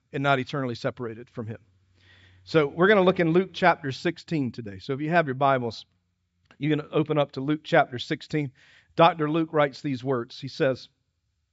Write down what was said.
and not eternally separated from him so we're going to look in luke chapter 16 today so if you have your bibles you're going to open up to luke chapter 16 dr luke writes these words he says